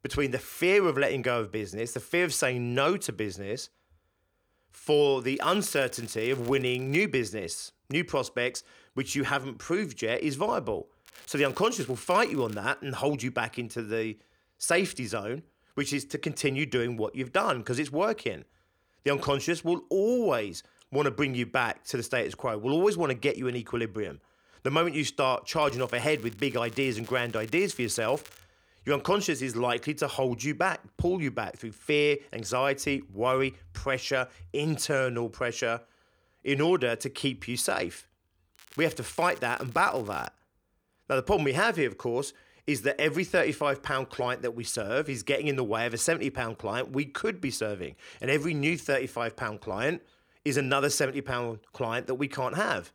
between the fear of letting go of business, the fear of saying no to business, for the uncertainty of winning new business, new prospects, which you haven't proved yet is viable. So the unconscious will fight you on that and hold you back into the safety zone, which is to continue doing what you've done because it's working. The unconscious will always want to bring you back to the status quo we'll always want to get you in equilibrium the moment you start charging off ahead with big ideas and grand ideas for yourself your unconscious is likely to hold you back pull you back through fear anxiety worry pressure internal pressure in order to keep you safe we have to fight that and battle that now the problem we have here of course is that every 35 pound client that we serve is getting in the way of a 70 pound client we could be serving and every new 35 pound client is another 70 pound client that we can't have.